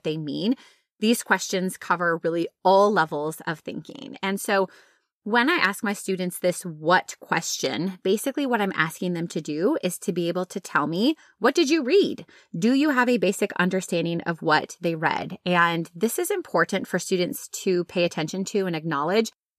they mean, these questions cover really all levels of thinking. And so, when I ask my students this what question, basically what I'm asking them to do is to be able to tell me, what did you read? Do you have a basic understanding of what they read? And this is important for students to pay attention to and acknowledge